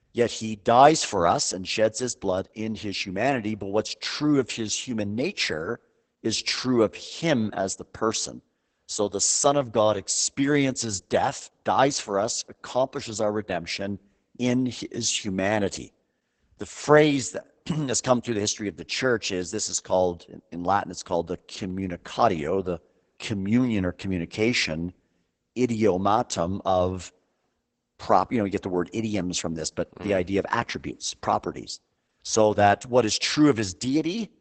Yet he dies for us and sheds his blood in his humanity, but what's true of his human nature is true of him as the person. So the Son of God experiences death, dies for us, accomplishes our redemption in his humanity. The phrase that has come through the history of the church is this is called, in Latin, it's called the communicatio, the communion or communication. Idiomatum of prop, you know, you get the word idioms from this, but mm. the idea of attributes, properties. So that what is true of his deity